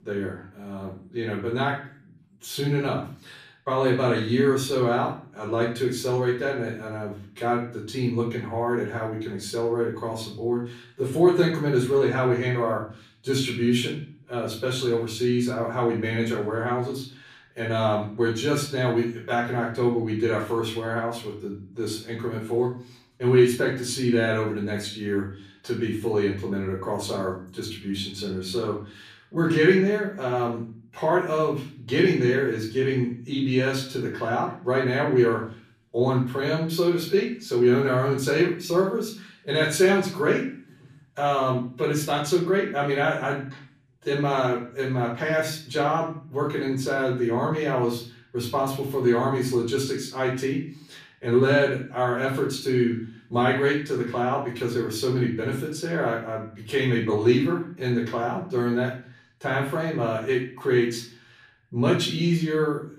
uh, you know, but not Soon enough, probably about a year or so out, I'd like to accelerate that, and I've got the team looking hard at how we can accelerate across the board. The fourth increment is really how we handle our distribution, uh, especially overseas, how we manage our warehouses, and um, we're just now we back in October we did our first warehouse with the, this increment four, and we expect to see that over the next year to be fully implemented across our distribution centers. So we're getting there. Um, Part of getting there is getting EBS to the cloud. Right now, we are on-prem, so to speak. So we own our own saver, servers, and that sounds great, um, but it's not so great. I mean, I, I in my in my past job working inside the Army, I was responsible for the Army's logistics IT, and led our efforts to migrate to the cloud because there were so many benefits there. I, I became a believer in the cloud during that. Timeframe, uh, it creates much easier